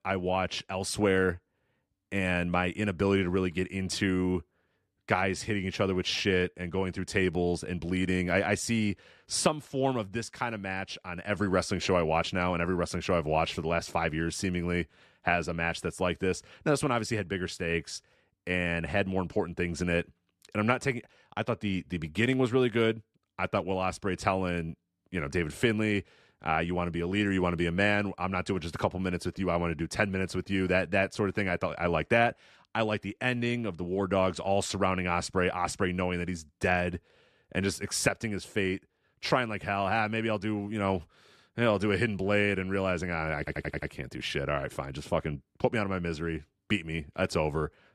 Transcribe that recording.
I watch elsewhere and my inability to really get into guys hitting each other with shit and going through tables and bleeding. I, I see some form of this kind of match on every wrestling show I watch now, and every wrestling show I've watched for the last five years seemingly has a match that's like this. Now, this one obviously had bigger stakes and had more important things in it. And I'm not taking I thought the the beginning was really good. I thought Will Ospreay Tellon, you know, David Finley. Uh, you want to be a leader, you want to be a man. I'm not doing just a couple minutes with you, I want to do 10 minutes with you, that that sort of thing. I thought I like that. I like the ending of the war dogs all surrounding Osprey, Osprey knowing that he's dead and just accepting his fate, trying like hell. Ha, ah, maybe I'll do, you know, I'll do a hidden blade and realizing ah, I can't do shit. All right, fine. Just fucking put me out of my misery, beat me, that's over.